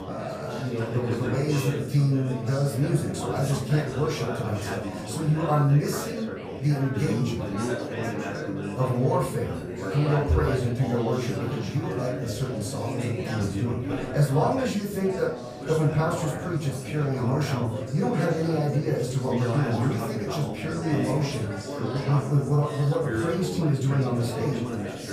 you know, the, the ways that the team does music, so i just can't worship to that stuff. so you are missing. The engagement of warfare through your praise and through your worship because you don't like the certain songs that the team is doing. As long as you think that, that when pastors preach, it's purely emotional, you don't have any idea as to what we're doing. When you think it's just purely emotion with, with, with, with, with what the praise team is doing on the stage,